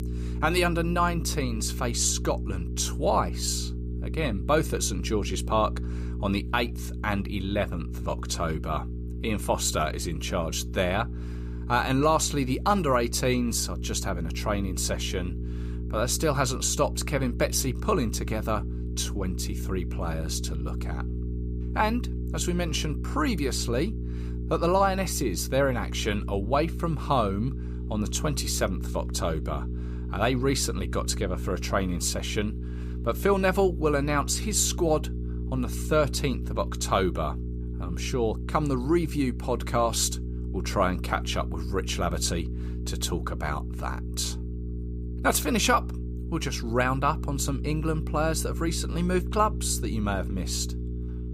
And the under 19s face Scotland twice. Again, both at St George's Park on the 8th and 11th of October. Ian Foster is in charge there. Uh, and lastly the under eighteens are just having a training session, but that still hasn't stopped Kevin Betsy pulling together twenty-three players to look at. And, as we mentioned previously, that the Lionesses they're in action away from home on the twenty seventh of October. Uh, they recently got together for a training session. But Phil Neville will announce his squad on the thirteenth of October. I'm sure come the review podcast, we'll try and catch up with Rich Laverty to talk about that. Now, to finish up, we'll just round up on some England players that have recently moved clubs that you may have missed.